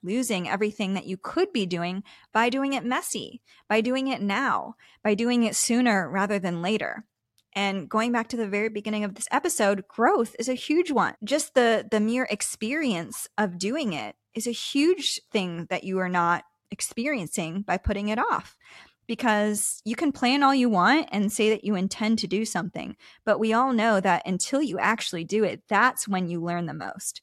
losing everything that you could be doing by doing it messy by doing it now by doing it sooner rather than later and going back to the very beginning of this episode growth is a huge one just the the mere experience of doing it is a huge thing that you are not experiencing by putting it off because you can plan all you want and say that you intend to do something. But we all know that until you actually do it, that's when you learn the most.